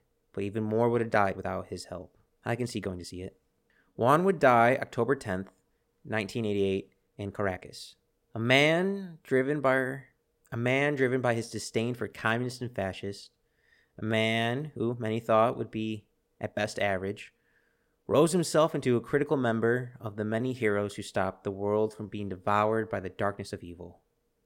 But even more would have died without his help. I can see going to see it. Juan would die October tenth, nineteen eighty eight, in Caracas. A man driven by a man driven by his disdain for communists and fascists. A man who many thought would be at best average rose himself into a critical member of the many heroes who stopped the world from being devoured by the darkness of evil